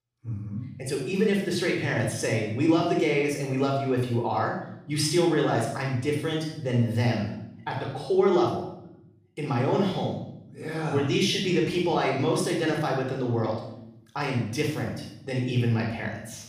And so even if the straight parents say, we love the gays and we love you if you are, you still realize I'm different than them. At the core level in my own home, yeah. where these should be the people I most identify with in the world, I am different than even my parents.